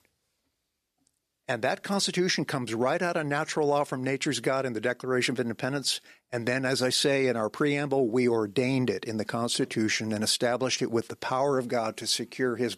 And that Constitution comes right out of natural law from nature's God in the Declaration of Independence. And then, as I say in our preamble, we ordained it in the Constitution and established it with the power of God to secure his